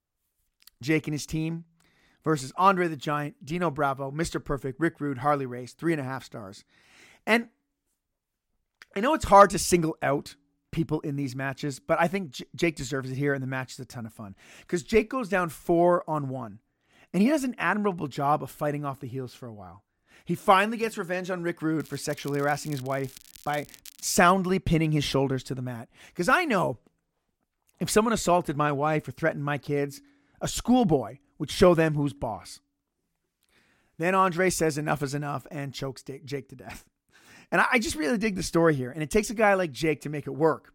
Jake and his team. Versus Andre the Giant, Dino Bravo, Mr. Perfect, Rick Rude, Harley Race, three and a half stars. And I know it's hard to single out people in these matches, but I think J- Jake deserves it here, and the match is a ton of fun. Because Jake goes down four on one, and he does an admirable job of fighting off the heels for a while. He finally gets revenge on Rick Rude for sexually harassing his wife by soundly pinning his shoulders to the mat. Because I know if someone assaulted my wife or threatened my kids, a schoolboy, would show them who's boss. Then Andre says, Enough is enough, and chokes Jake to death. And I just really dig the story here. And it takes a guy like Jake to make it work.